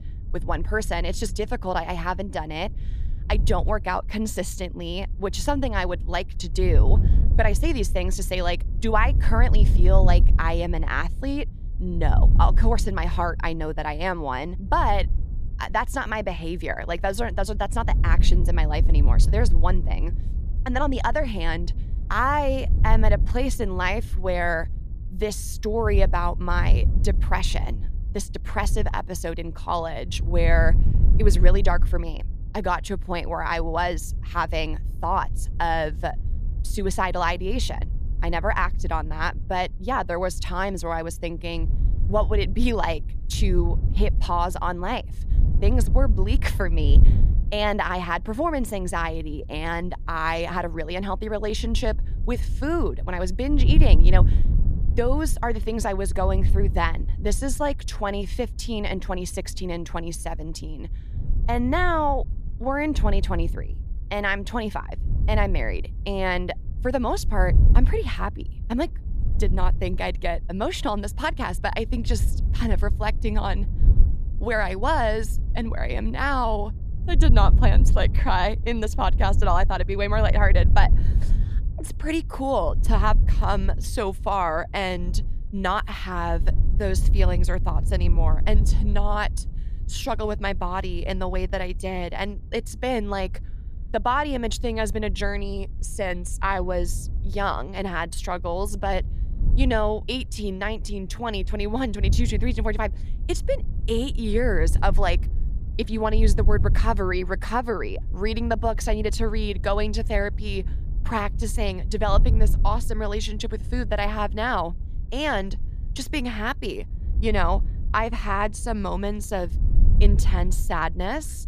with one person it's just difficult i, I haven't done it i don't work out consistently which is something i would like to do but i say these things to say like do i currently feel like i am an athlete no, of course, in my heart I know that I am one, but that's not my behavior. Like those are those are that's not the actions in my life anymore. So there's one thing, and then on the other hand, I am at a place in life where this story about my depression, this depressive episode in college, where it was really dark for me, I got to a point where I was having thoughts of suicidal ideation. I never acted on that, but yeah, there was times where I was thinking what would it be like to hit pause on life. Things were bleak for me and I had performance anxiety and I had a really unhealthy relationship with food when I was binge eating, you know. Those are the things I was going through then. This is like 2015 and 2016 and 2017. And now we're in 2023 and I'm 25 and I'm married and for the most part, I'm pretty happy. I'm like did not think I'd get emotional in this podcast, but I think just kind of reflecting on where I was and where I am now, I did not plan to like cry in this podcast at all. I thought it'd be way more lighthearted. But it's pretty cool to have come so far and not have those feelings or thoughts anymore and to not struggle with my body in the way that I did. And it's been like, the body image thing has been a journey since I was young and had struggles but you know 18 19 20 21 22 23, 23 24 25, it's been 8 years of like if you want to use the word recovery recovery reading the books i needed to read going to therapy practicing developing this awesome relationship with food that i have now and just being happy you know i've had some moments of intense sadness